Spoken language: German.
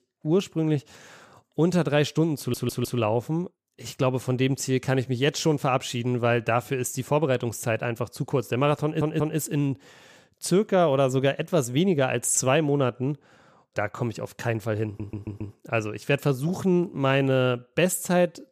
ursprünglich unter drei Stunden zu laufen. Ich glaube, von dem Ziel kann ich mich jetzt schon verabschieden, weil dafür ist die Vorbereitungszeit einfach zu kurz. Der Marathon ist in circa oder sogar etwas weniger als zwei Monaten. Da komme ich auf keinen Fall hin. Also ich werde versuchen, meine Bestzeit